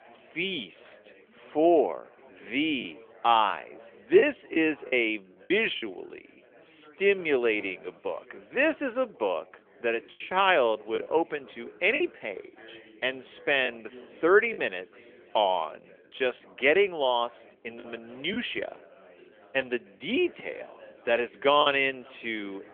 feast for the eyes. This is a visually stimulating book. This is a book that a child would open to any page and spend 30 minutes on just getting lost in the minutia and the details that has gone into